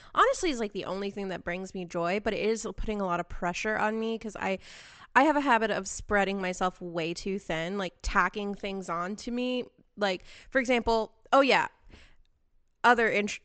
honestly is like the only thing that brings me joy but it is putting a lot of pressure on me because i i have a habit of spreading myself way too thin like tacking things on to me like for example oh yeah other in-